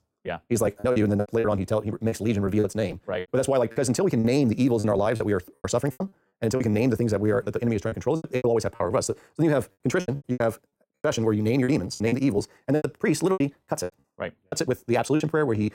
Yeah, he's like, I know you. And then that later on, he tell, he makes Legion reveal its name. Right. But that's why, like, because until we can name the evils in our lives that we are are suffering from, and until we can name the things that we are that the enemy is trying to control us with, it will always have power over us. So, so then you have contrition, you have confession, where you name your demons, name the evils. And then the priest literally cuts it. Right. Cuts it with the absolution prayer, where he